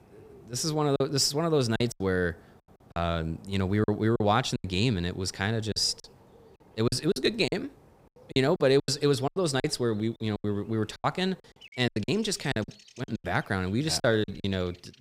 this is one of those this is one of those nights where um, you know we were we were watching the game and it was kind of just it was it was a good game, you know. But it was it was one of those nights where we you know we were, we were talking and the game just kind of went in the background and we just yeah. started you know